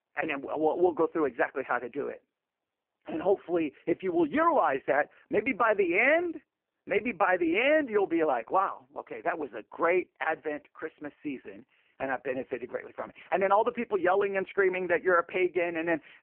and then we'll, we'll go through exactly how to do it and hopefully if you will utilize that maybe by the end. Maybe by the end, you'll be like, wow, okay, that was a great Advent Christmas season and I benefited greatly from it. And then all the people yelling and screaming that you're a pagan and then